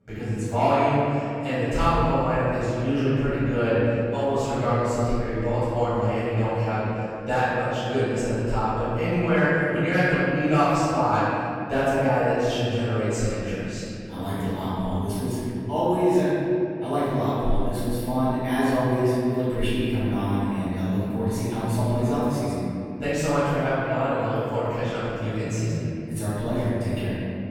because it's volume and the top of a lineup is usually pretty good almost regardless of team maybe baltimore and miami don't have that much goodness at the top but anywhere when you're at the lead off spot that's a guy that should generate some interest i like it a lot paul this was always a- i like it a lot paul this was fun as always really appreciate you coming on and uh, looking forward to seeing how this all plays out this season thanks so much for having me on and i look forward to catching up with you in season it's our pleasure take care